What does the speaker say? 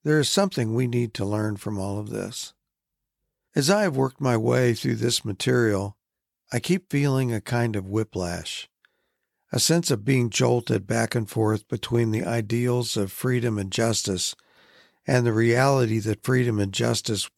there is something we need to learn from all of this. As I have worked my way through this material, I keep feeling a kind of whiplash. A sense of being jolted back and forth between the ideals of freedom and justice and the reality that freedom and justice